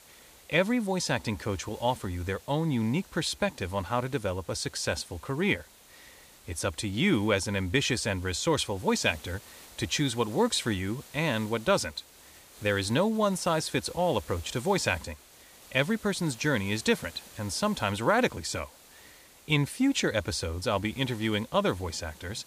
Every voice acting coach will offer you their own unique perspective on how to develop a successful career. It's up to you, as an ambitious and resourceful voice actor, to choose what works for you and what doesn't. There is no one size fits all approach to voice acting. Every person's journey is different, and sometimes radically so. In future episodes, I'll be interviewing other voice actors